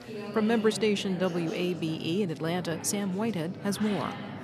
From member station WABE in Atlanta, Sam Whitehead has more.